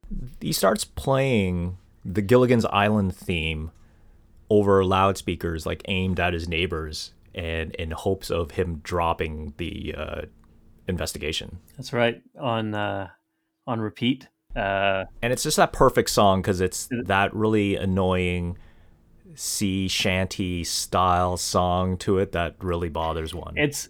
he starts playing the Gilligan's Island theme over loudspeakers, like aimed at his neighbors, and in hopes of him dropping the uh, investigation. That's right, on uh, on repeat. Uh, and it's just that perfect song because it's that really annoying sea shanty style song to it that really bothers one. It's